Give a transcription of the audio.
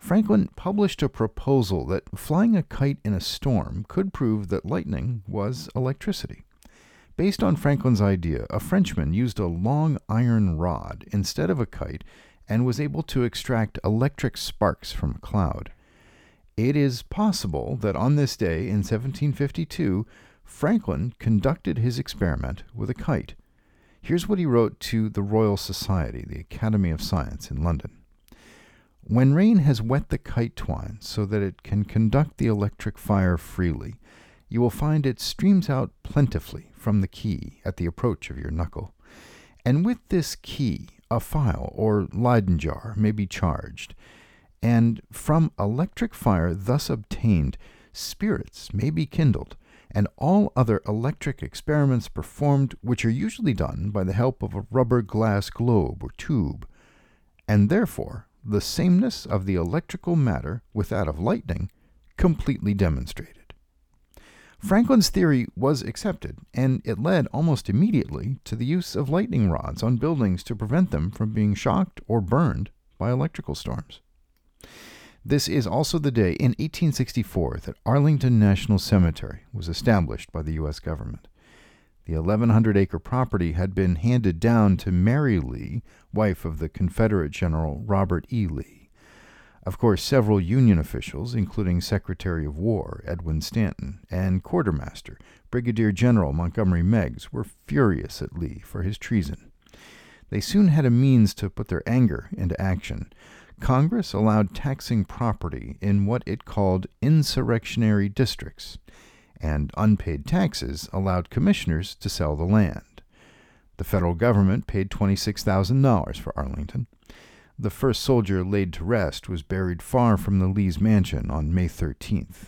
Franklin published a proposal that flying a kite in a storm could prove that lightning was electricity. Based on Franklin's idea, a Frenchman used a long iron rod instead of a kite and was able to extract electric sparks from a cloud. It is possible that on this day, in 1752, Franklin conducted his experiment with a kite. Here's what he wrote to the Royal Society, the Academy of Science in London. When rain has wet the kite-twine so that it can conduct the electric fire freely, you will find it streams out plentifully from the key at the approach of your knuckle. And with this key, a file or Leyden jar may be charged, and from electric fire thus obtained, spirits may be kindled. And all other electric experiments performed, which are usually done by the help of a rubber glass globe or tube, and therefore the sameness of the electrical matter with that of lightning completely demonstrated. Franklin's theory was accepted, and it led almost immediately to the use of lightning rods on buildings to prevent them from being shocked or burned by electrical storms. This is also the day, in eighteen sixty four, that Arlington National Cemetery was established by the U.S. Government. The eleven hundred acre property had been handed down to Mary Lee, wife of the Confederate General Robert e Lee. Of course, several Union officials, including Secretary of War Edwin Stanton, and quartermaster, Brigadier General Montgomery Meigs, were furious at Lee for his treason. They soon had a means to put their anger into action congress allowed taxing property in what it called insurrectionary districts and unpaid taxes allowed commissioners to sell the land the federal government paid twenty six thousand dollars for arlington the first soldier laid to rest was buried far from the lees mansion on may thirteenth